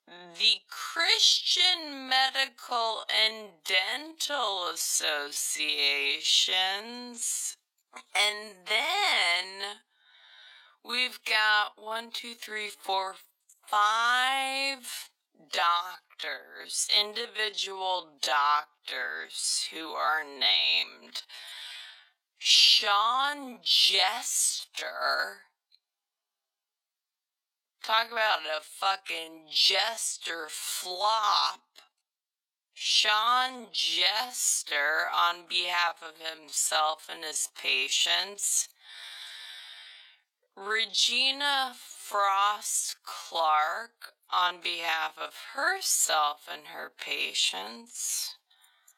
the christian medical and dental associations and then we've got one two three four Five doctors, individual doctors who are named. Sean Jester, talk about a fucking Jester flop. Sean Jester on behalf of himself and his patients. Regina Frost Clark on behalf of herself and her patients.